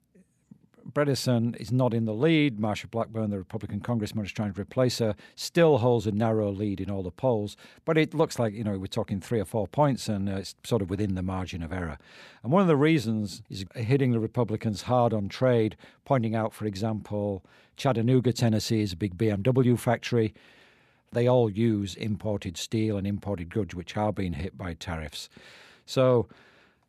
Bredesen is not in the lead. Marsha Blackburn, the Republican congressman, is trying to replace her. Still holds a narrow lead in all the polls. But it looks like, you know, we're talking three or four points and uh, it's sort of within the margin of error. And one of the reasons is hitting the Republicans hard on trade, pointing out, for example, Chattanooga, Tennessee is a big BMW factory. They all use imported steel and imported goods, which are being hit by tariffs. So,